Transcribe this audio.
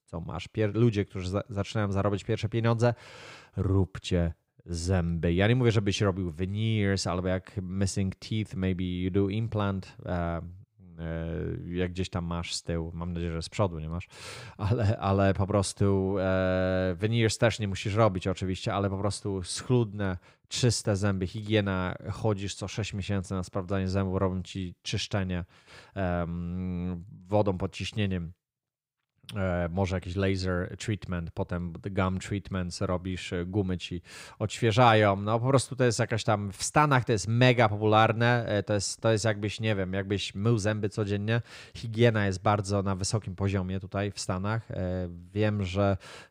co masz. Pier- ludzie, którzy za- zaczynają zarobić pierwsze pieniądze, róbcie zęby. Ja nie mówię, żebyś robił veneers albo jak missing teeth, maybe you do implant. Uh, jak gdzieś tam masz z tyłu, mam nadzieję, że z przodu nie masz, ale, ale po prostu. Weniżer też nie musisz robić, oczywiście, ale po prostu schludne, czyste zęby. Higiena chodzisz co 6 miesięcy na sprawdzanie zębów, robią ci czyszczenie e, wodą pod ciśnieniem może jakiś laser treatment, potem gum treatment robisz, gumy ci odświeżają, no po prostu to jest jakaś tam, w Stanach to jest mega popularne, to jest, to jest jakbyś, nie wiem, jakbyś mył zęby codziennie, higiena jest bardzo na wysokim poziomie tutaj w Stanach, wiem, że